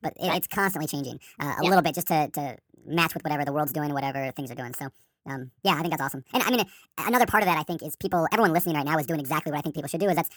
but it, right. it's constantly changing uh, a yeah. little bit just to to match with whatever the world's doing and whatever things are doing. So, um, yeah, I think that's awesome. And I mean, a, another part of that I think is people, everyone listening right now, is doing exactly what I think people should do. Is that's